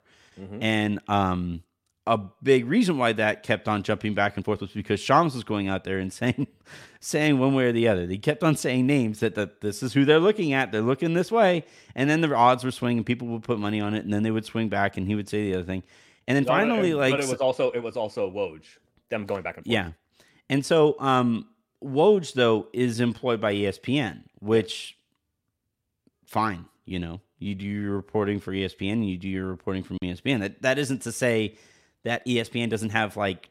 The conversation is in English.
and um, a big reason why that kept on jumping back and forth was because Shams was going out there and saying, saying one way or the other, they kept on saying names that that this is who they're looking at, they're looking this way, and then the odds were swinging, people would put money on it, and then they would swing back, and he would say the other thing. And then finally, no, but like it was also, it was also Woj, them going back and forth. Yeah. And so, um, Woj though is employed by ESPN, which fine, you know, you do your reporting for ESPN, you do your reporting from ESPN. That That isn't to say that ESPN doesn't have like